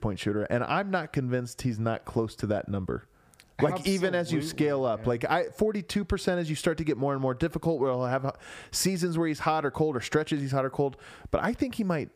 point shooter, and I'm not convinced he's not close to that number like Absolutely. even as you scale up Man. like i 42% as you start to get more and more difficult we'll have seasons where he's hot or cold or stretches he's hot or cold but i think he might